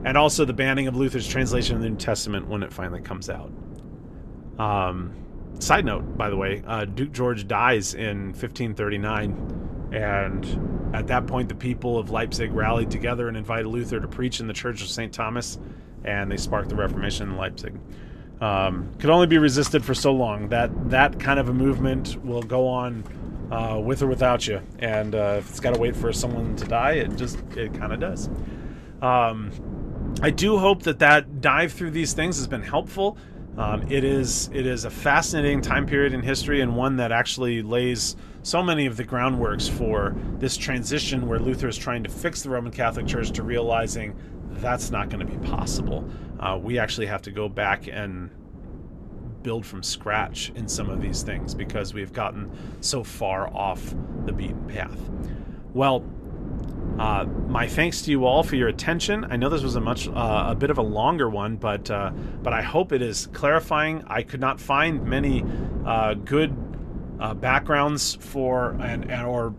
And also the banning of Luther's translation of the New Testament when it finally comes out. Um, side note, by the way, uh, Duke George dies in 1539, and at that point the people of Leipzig rallied together and invited Luther to preach in the Church of Saint Thomas, and they sparked the Reformation in Leipzig. Um, could only be resisted for so long. That that kind of a movement will go on, uh, with or without you. And uh, if it's got to wait for someone to die, it just it kind of does. Um, I do hope that that dive through these things has been helpful. Um, it is it is a fascinating time period in history and one that actually lays so many of the groundworks for this transition where Luther is trying to fix the Roman Catholic Church to realizing that's not going to be possible. Uh, we actually have to go back and build from scratch in some of these things because we've gotten so far off the beaten path. Well. Uh, my thanks to you all for your attention. I know this was a much uh, a bit of a longer one, but uh, but I hope it is clarifying. I could not find many uh, good uh, backgrounds for and or